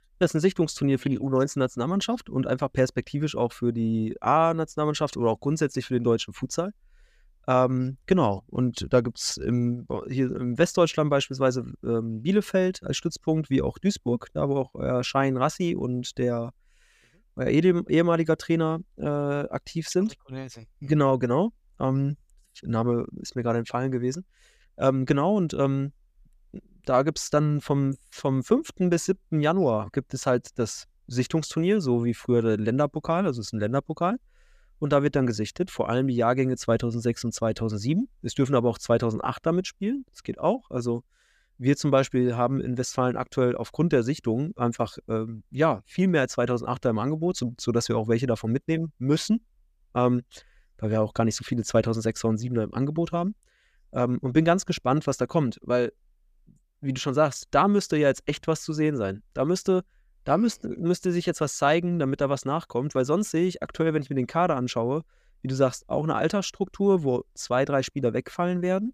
Das ist ein Sichtungsturnier für die U19-Nationalmannschaft und einfach perspektivisch auch für die A-Nationalmannschaft oder auch grundsätzlich für den deutschen Futsal. Ähm, genau. Und da gibt es hier im Westdeutschland beispielsweise ähm, Bielefeld als Stützpunkt, wie auch Duisburg, da wo auch Schein-Rassi und der weil ehemaliger Trainer äh, aktiv sind. Ich genau, genau. Ähm, der Name ist mir gerade entfallen gewesen. Ähm, genau, und ähm, da gibt es dann vom, vom 5. bis 7. Januar gibt es halt das Sichtungsturnier, so wie früher der Länderpokal, also es ist ein Länderpokal. Und da wird dann gesichtet, vor allem die Jahrgänge 2006 und 2007. Es dürfen aber auch 2008 damit spielen, das geht auch. also wir zum Beispiel haben in Westfalen aktuell aufgrund der Sichtung einfach ähm, ja, viel mehr als 2008er im Angebot, sodass so wir auch welche davon mitnehmen müssen. Ähm, weil wir auch gar nicht so viele 2006er und 2007er im Angebot haben. Ähm, und bin ganz gespannt, was da kommt. Weil, wie du schon sagst, da müsste ja jetzt echt was zu sehen sein. Da, müsste, da müsste, müsste sich jetzt was zeigen, damit da was nachkommt. Weil sonst sehe ich aktuell, wenn ich mir den Kader anschaue, wie du sagst, auch eine Altersstruktur, wo zwei, drei Spieler wegfallen werden,